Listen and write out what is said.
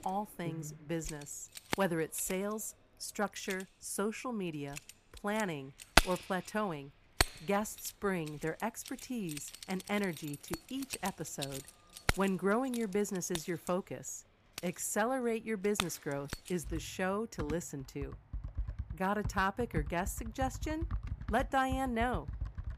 all things business, whether it's sales, structure, social media, planning, or plateauing, guests bring their expertise and energy to each episode. When growing your business is your focus, accelerate your business growth is the show to listen to. Got a topic or guest suggestion? Let Diane know.